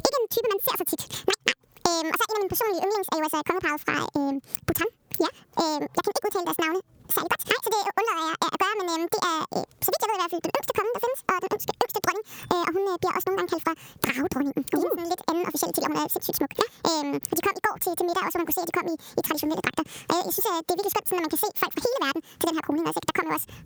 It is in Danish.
ikke en type, man ser så tit. Nej, nej. Øhm, og så er en af mine personlige yndlings er jo altså kongeparet fra øh, Bhutan. Ja. Øhm, jeg kan ikke udtale deres navne særlig godt. Nej, så det undlader jeg at gøre. Men øh, det er øh, så vidt jeg ved i hvert fald den yngste konge, der findes, og den yngste, yngste dronning. Øh, og hun øh, bliver også nogle gange kaldt fra dronningen. Uhuh. Det er hendes sådan en lidt anden officielle titel, og hun er sindssygt smuk. Ja. Øhm, og de kom i går til, til middag også, hvor man kunne se, at de kom i, i traditionelle dragter. Og jeg, jeg synes, at det er virkelig skønt, sådan at man kan se folk fra hele verden til den her kroning også. Ikke? Der kom jo også